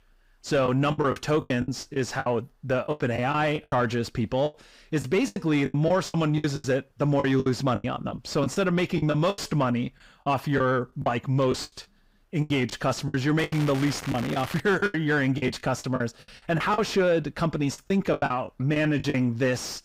So number of tokens is how the open AI charges people. It's basically the more someone uses it, the more you lose money on them. So instead of making the most money off your like most engaged customers, you're making the least money off your, your engaged customers. And how should companies think about managing this